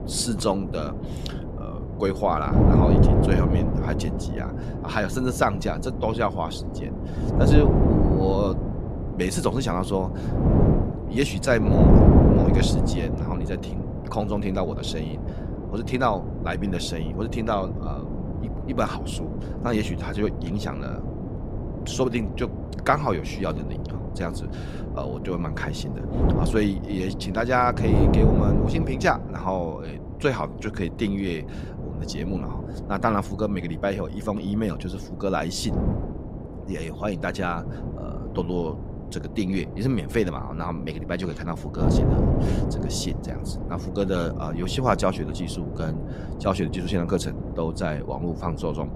事中的呃规划啦，然后以及最后面的还剪辑啊,啊，还有甚至上架，这都是要花时间。但是我每次总是想到说，呃，也许在某某一个时间，然后你在听空中听到我的声音，或是听到来宾的声音，或是听到呃一一本好书，那也许它就會影响了，说不定就。刚好有需要的你哈，这样子，呃，我就会蛮开心的啊，所以也请大家可以给我们五星评价，然后最好就可以订阅我们的节目了哈。那当然，福哥每个礼拜有一封 email，就是福哥来信，也欢迎大家呃多多这个订阅，也是免费的嘛然后每个礼拜就可以看到福哥写的这个信这样子。那福哥的呃游戏化教学的技术跟教学的技术线上课程都在网络放送中